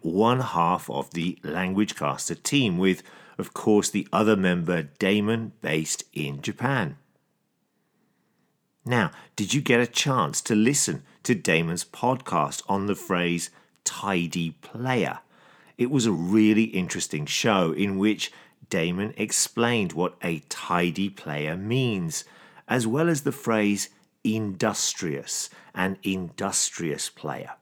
one half of the LanguageCaster team, with, of course, the other member Damon, based in Japan. Now, did you get a chance to listen to Damon's podcast on the phrase "tidy player"? It was a really interesting show in which Damon explained what a tidy player means, as well as the phrase "industrious" and "industrious player."